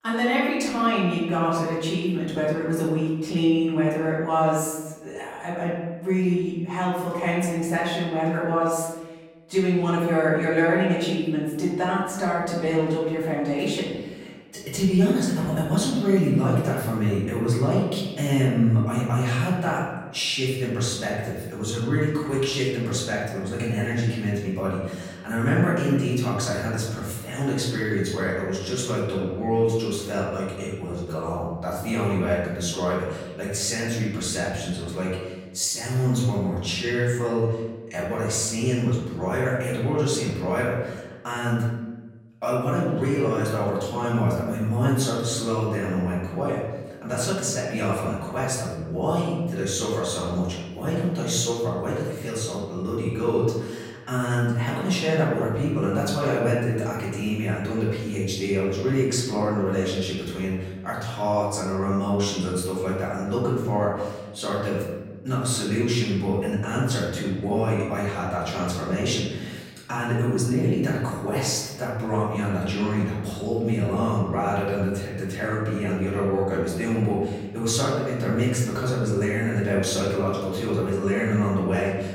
And then every time you got an achievement, whether it was a week clean, whether it was a, a really helpful counseling session, whether it was Doing one of your your learning achievements, did that start to build up your foundation? T- to be honest, it, w- it wasn't really like that for me. It was like um, I I had that shift in perspective. It was a really quick shift in perspective. It was like an energy came into my body, and I remember in detox I had this profound experience where it was just like the world just felt like it was glowing That's the only way I can describe it. Like sensory perceptions, it was like sounds were more cheerful. Uh, what I seen was brighter. Uh, the world just seemed brighter. And I, what I realized over time was that my mind started to slow down and went quiet. And that started to set me off on a quest of why did I suffer so much? Why don't I suffer? Why did I feel so bloody good? And how can I share that with other people? And that's why I went into academia and done the PhD. I was really exploring the relationship between our thoughts and our emotions and stuff like that and looking for sort of not a solution but an answer to why I had that transformation and it was nearly that quest that brought me on that journey that pulled me along rather than the te- the therapy and the other work I was doing but it was sort of intermixed because I was learning about psychological tools I was learning on the way